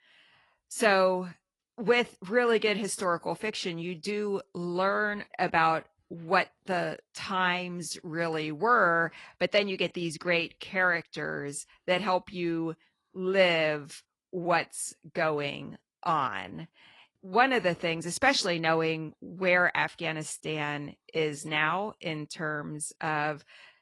so with really good historical fiction you do learn about what the times really were but then you get these great characters that help you live what's going on one of the things, especially knowing where Afghanistan is now, in terms of